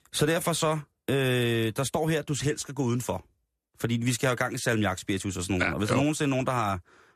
Så derfor så, øh, der står her, at du helst skal gå udenfor. Fordi vi skal have gang i salmiak-spiritus og sådan ja, noget. Og hvis der nogensinde er nogen, der har